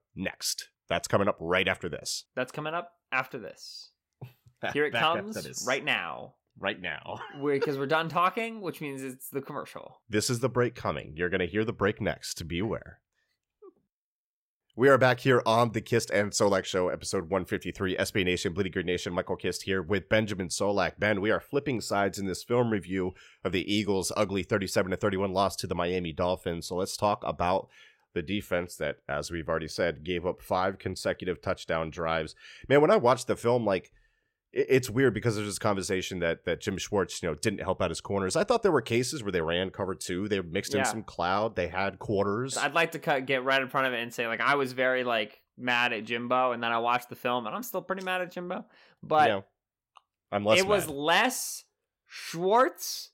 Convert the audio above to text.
next that's coming up right after this that's coming up after this here it that comes right now right now because we're done talking which means it's the commercial this is the break coming you're going to hear the break next to be aware we are back here on The Kist and Solak Show, episode 153, SB Nation, Bleeding Green Nation. Michael Kist here with Benjamin Solak. Ben, we are flipping sides in this film review of the Eagles' ugly 37-31 to loss to the Miami Dolphins. So let's talk about the defense that, as we've already said, gave up five consecutive touchdown drives. Man, when I watched the film, like, it's weird because there's this conversation that, that Jim Schwartz you know didn't help out his corners. I thought there were cases where they ran cover two. They mixed yeah. in some cloud. They had quarters. I'd like to cut, get right in front of it and say like I was very like mad at Jimbo, and then I watched the film, and I'm still pretty mad at Jimbo. But you know, I'm less. It mad. was less Schwartz